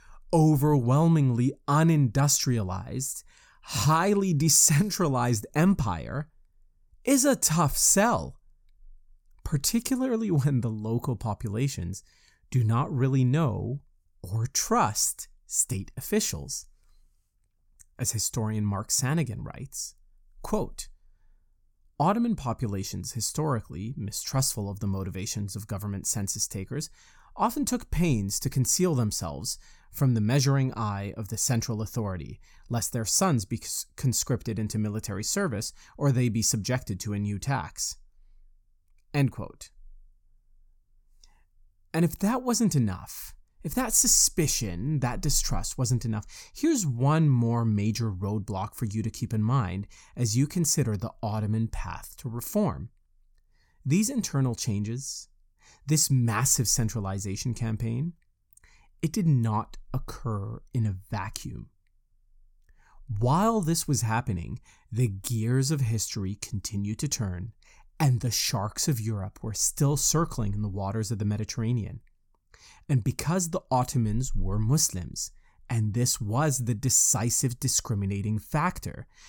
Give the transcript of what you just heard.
overwhelmingly unindustrialized, highly decentralized empire is a tough sell, particularly when the local populations do not really know or trust state officials. As historian Mark Sanigan writes, quote, Ottoman populations, historically mistrustful of the motivations of government census takers, often took pains to conceal themselves from the measuring eye of the central authority, lest their sons be conscripted into military service or they be subjected to a new tax. End quote. And if that wasn't enough, if that suspicion, that distrust wasn't enough, here's one more major roadblock for you to keep in mind as you consider the Ottoman path to reform. These internal changes, this massive centralization campaign, it did not occur in a vacuum. While this was happening, the gears of history continued to turn, and the sharks of Europe were still circling in the waters of the Mediterranean. And because the Ottomans were Muslims, and this was the decisive discriminating factor,